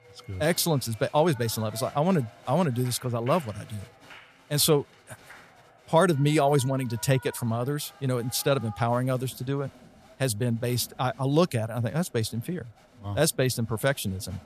good. Excellence is ba- always based in love. It's like I want to I want to do this because I love what I do, and so part of me always wanting to take it from others you know instead of empowering others to do it has been based i, I look at it and i think that's based in fear wow. that's based in perfectionism